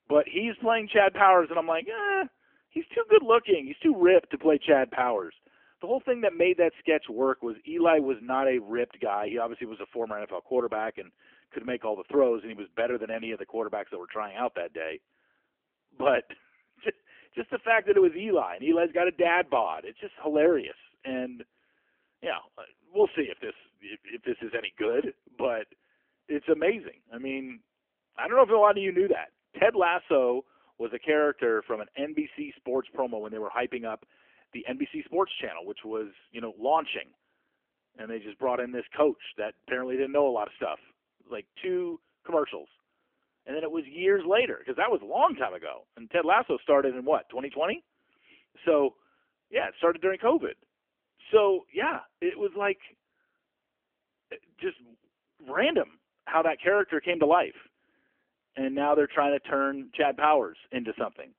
but he's playing chad powers and i'm like eh, he's too good looking he's too ripped to play chad powers the whole thing that made that sketch work was eli was not a ripped guy he obviously was a former nfl quarterback and could make all the throws and he was better than any of the quarterbacks that were trying out that day but just the fact that it was eli and eli's got a dad bod it's just hilarious and yeah, we'll see if this if this is any good, but it's amazing. I mean, I don't know if a lot of you knew that. Ted Lasso was a character from an NBC Sports promo when they were hyping up the NBC Sports channel, which was, you know, launching. And they just brought in this coach that apparently didn't know a lot of stuff, like two commercials. And then it was years later because that was a long time ago. And Ted Lasso started in what? 2020? So, yeah, it started during COVID. So yeah, it was like just random how that character came to life. And now they're trying to turn Chad Powers into something.